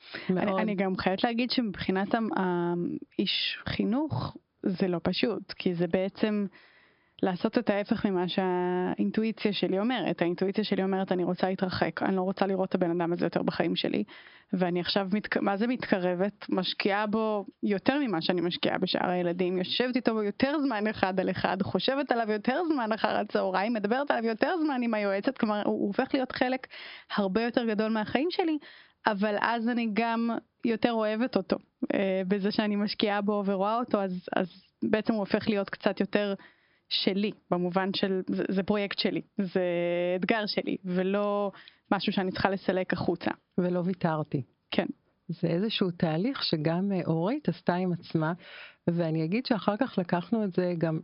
מאוד. אני, אני גם חייבת להגיד שמבחינת האיש חינוך, זה לא פשוט, כי זה בעצם לעשות את ההפך ממה שהאינטואיציה שלי אומרת. האינטואיציה שלי אומרת, אני רוצה להתרחק, אני לא רוצה לראות את הבן אדם הזה יותר בחיים שלי. ואני עכשיו, מתק... מה זה מתקרבת? משקיעה בו יותר ממה שאני משקיעה בשאר הילדים. יושבת איתו בו יותר זמן אחד על אחד, חושבת עליו יותר זמן אחר הצהריים, מדברת עליו יותר זמן עם היועצת, כלומר, הוא הופך להיות חלק הרבה יותר גדול מהחיים שלי, אבל אז אני גם יותר אוהבת אותו. בזה שאני משקיעה בו ורואה אותו, אז, אז בעצם הוא הופך להיות קצת יותר שלי, במובן של, זה, זה פרויקט שלי, זה אתגר שלי, ולא משהו שאני צריכה לסלק החוצה. ולא ויתרתי. כן. זה איזשהו תהליך שגם אורית עשתה עם עצמה, ואני אגיד שאחר כך לקחנו את זה גם